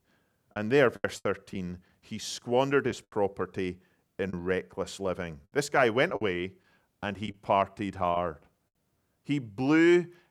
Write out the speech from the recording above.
And there verse 13, he squandered his property in reckless living. This guy went away and he partied hard. He blew